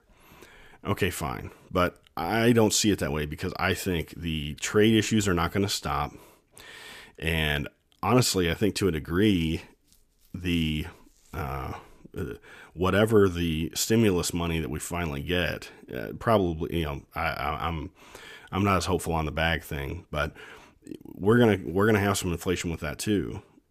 okay fine but I don't see it that way because I think the trade issues are not going to stop, and honestly, I think to a degree, the uh, whatever the stimulus money that we finally get, uh, probably you know, I, I, I'm I'm not as hopeful on the bag thing, but we're gonna we're gonna have some inflation with that too,